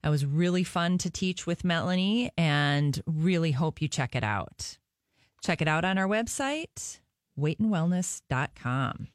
was really fun to teach with Melanie and really hope you check it out. Check it out on our website. Weightandwellness.com.